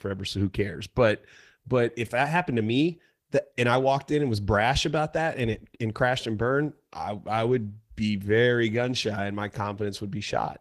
So who cares? But, but if that happened to me, that and I walked in and was brash about that, and it and crashed and burned, I I would be very gun shy, and my confidence would be